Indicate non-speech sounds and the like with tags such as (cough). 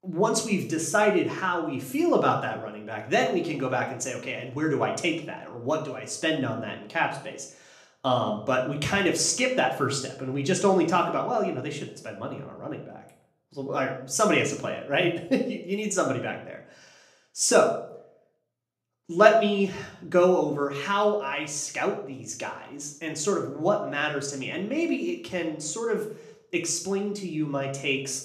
once we've decided how we feel about that running back, then we can go back and say, okay, and where do I take that? Or what do I spend on that in cap space? Um, but we kind of skip that first step and we just only talk about, well, you know, they shouldn't spend money on a running back. So, or, somebody has to play it, right? (laughs) you, you need somebody back there. So let me go over how I scout these guys and sort of what matters to me. And maybe it can sort of explain to you my takes